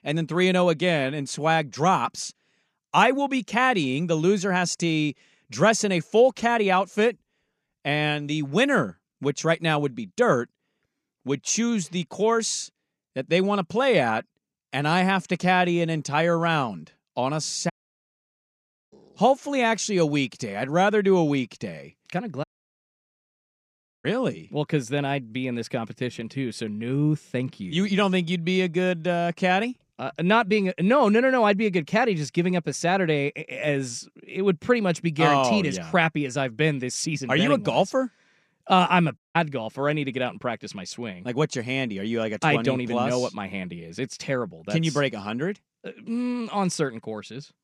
And then 3 and 0 again, and swag drops. I will be caddying. The loser has to dress in a full caddy outfit, and the winner, which right now would be dirt, would choose the course that they want to play at, and I have to caddy an entire round on a Saturday. Hopefully, actually, a weekday. I'd rather do a weekday. Kind of glad Really? Well, because then I'd be in this competition too. So, no thank you. You, you don't think you'd be a good uh, caddy? Uh, not being, a, no, no, no, no, I'd be a good caddy just giving up a Saturday as it would pretty much be guaranteed oh, yeah. as crappy as I've been this season. Are you a less. golfer? Uh, I'm a bad golfer. I need to get out and practice my swing. Like what's your handy? Are you like a 20 I don't plus? even know what my handy is. It's terrible. That's... Can you break a 100? Mm, on certain courses